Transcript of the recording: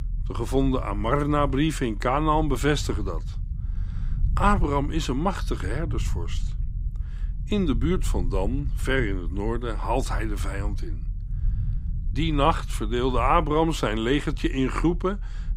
De gevonden amarna brieven in Kanaan bevestigen dat. Abraham is een machtige herdersvorst. In de buurt van Dan, ver in het noorden, haalt hij de vijand in. Die nacht verdeelde Abraham zijn legertje in groepen